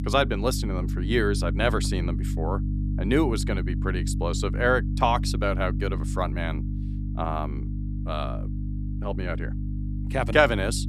I've been listening to them for years. I've never seen them before. I knew it was going to be pretty explosive. Eric talks about how good of a frontman. Um, uh, help me out here. Kevin. Kevin is.